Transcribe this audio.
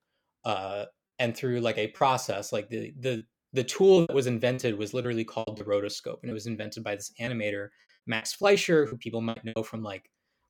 uh, and through like a process, like the the the tool that was invented was literally called the Rotoscope. And it was invented by this animator, Max Fleischer, who people might know from like,